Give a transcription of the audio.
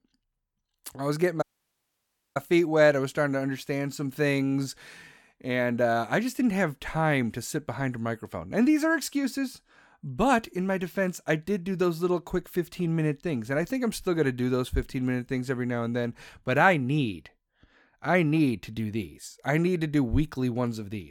i was getting my feet wet i was starting to understand some things and uh, i just didn't have time to sit behind a microphone and these are excuses but in my defense i did do those little quick 15 minute things and i think i'm still going to do those 15 minute things every now and then but i need i need to do these i need to do weekly ones of